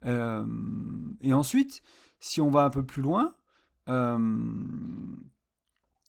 Euh, et ensuite, si on va un peu plus loin, euh,